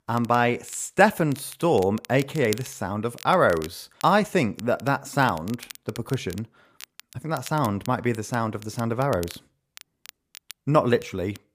and by Stefan Storm, a.k.a. The Sound of Arrows. I think that that sound, the percussion, I think that sound might be the sound of The Sound of Arrows. Not literally,